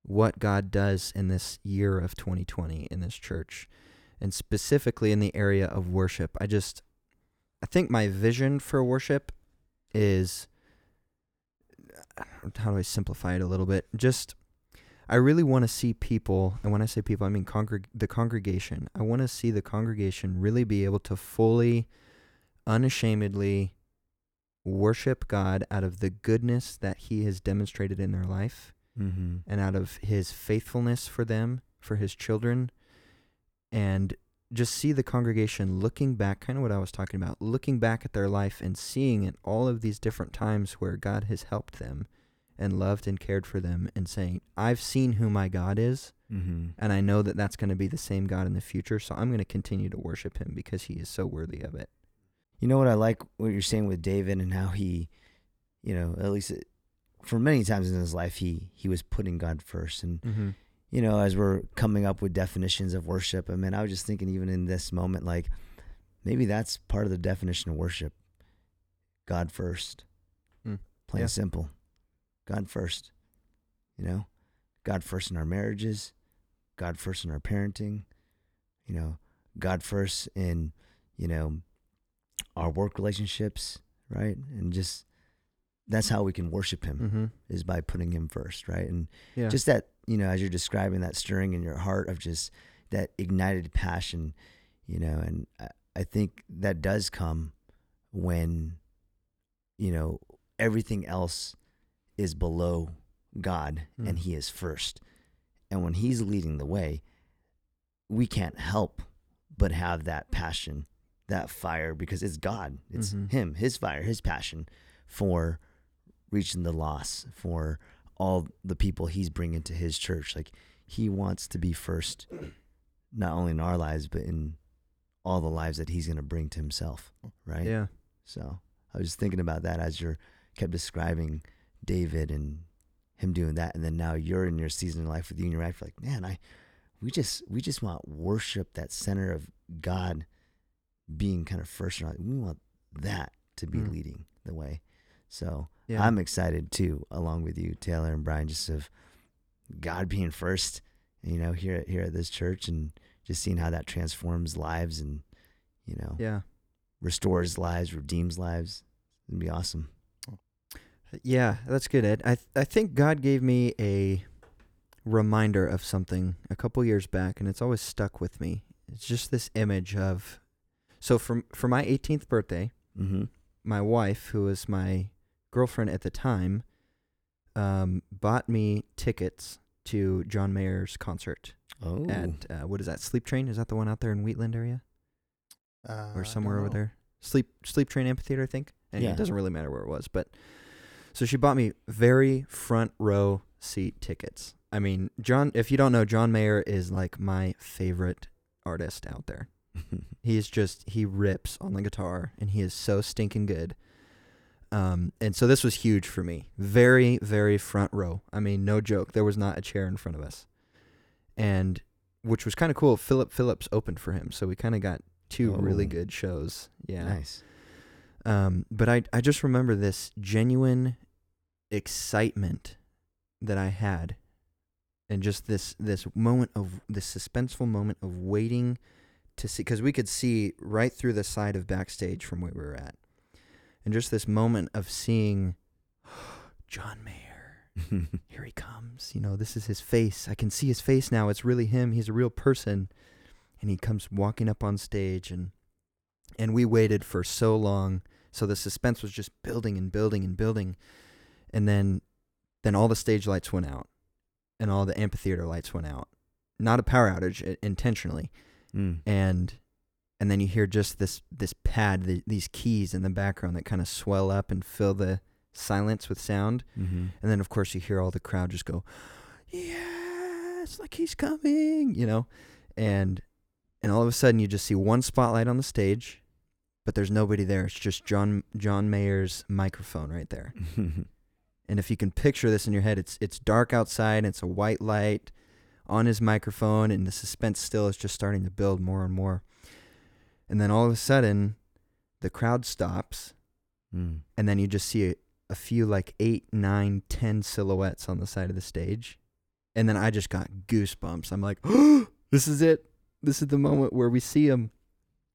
what God does in this year of 2020 in this church and specifically in the area of worship. I just, I think my vision for worship is, how do I simplify it a little bit? Just, I really want to see people, and when I say people, I mean congreg- the congregation. I want to see the congregation really be able to fully, unashamedly, Worship God out of the goodness that He has demonstrated in their life mm-hmm. and out of His faithfulness for them, for His children, and just see the congregation looking back, kind of what I was talking about, looking back at their life and seeing it all of these different times where God has helped them and loved and cared for them and saying, I've seen who my God is, mm-hmm. and I know that that's going to be the same God in the future. So I'm going to continue to worship Him because He is so worthy of it. You know what I like what you're saying with David and how he you know at least for many times in his life he he was putting God first and mm-hmm. you know as we're coming up with definitions of worship I mean I was just thinking even in this moment like maybe that's part of the definition of worship God first mm. plain yeah. and simple God first you know God first in our marriages God first in our parenting you know God first in you know our work relationships, right? And just that's how we can worship him mm-hmm. is by putting him first, right? And yeah. just that, you know, as you're describing that stirring in your heart of just that ignited passion, you know, and I, I think that does come when, you know, everything else is below God mm-hmm. and he is first. And when he's leading the way, we can't help but have that passion that fire because it's god it's mm-hmm. him his fire his passion for reaching the loss for all the people he's bringing to his church like he wants to be first not only in our lives but in all the lives that he's going to bring to himself right yeah so i was just thinking about that as you're kept describing david and him doing that and then now you're in your season of life with the union right like man i we just we just want worship that center of god being kind of first and we want that to be mm-hmm. leading the way. So, yeah. I'm excited too along with you, Taylor and Brian, just of God being first, you know, here here at this church and just seeing how that transforms lives and you know, yeah. restores lives, redeems lives. It'd be awesome. Yeah, that's good. Ed. I th- I think God gave me a reminder of something a couple years back and it's always stuck with me. It's just this image of so for, for my 18th birthday mm-hmm. my wife who was my girlfriend at the time um, bought me tickets to john mayer's concert Oh, and uh, what is that sleep train is that the one out there in wheatland area uh, or somewhere over there sleep, sleep train amphitheater i think and yeah. it doesn't really matter where it was but so she bought me very front row seat tickets i mean john if you don't know john mayer is like my favorite artist out there he is just he rips on the guitar and he is so stinking good. Um and so this was huge for me. Very, very front row. I mean, no joke, there was not a chair in front of us. And which was kind of cool, Philip Phillips opened for him, so we kinda got two oh, really good shows. Yeah. Nice. Um but I, I just remember this genuine excitement that I had and just this this moment of this suspenseful moment of waiting to see cuz we could see right through the side of backstage from where we were at and just this moment of seeing oh, John Mayer here he comes you know this is his face i can see his face now it's really him he's a real person and he comes walking up on stage and and we waited for so long so the suspense was just building and building and building and then then all the stage lights went out and all the amphitheater lights went out not a power outage it, intentionally Mm. and and then you hear just this this pad the, these keys in the background that kind of swell up and fill the silence with sound mm-hmm. and then of course you hear all the crowd just go yeah it's like he's coming you know and and all of a sudden you just see one spotlight on the stage but there's nobody there it's just John John Mayer's microphone right there and if you can picture this in your head it's it's dark outside it's a white light on his microphone, and the suspense still is just starting to build more and more. And then all of a sudden, the crowd stops, mm. and then you just see a, a few like eight, nine, ten silhouettes on the side of the stage. And then I just got goosebumps. I'm like, oh, "This is it. This is the moment where we see him."